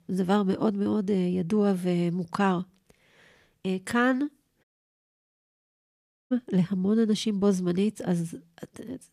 זה דבר מאוד מאוד ידוע ומוכר. כאן, להמון אנשים בו זמנית, אז